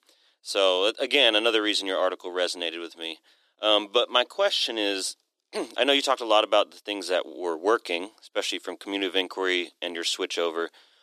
So, again, another reason your article resonated with me. Um, but my question is, I know you talked a lot about the things that were working, especially from community of inquiry and your switchover.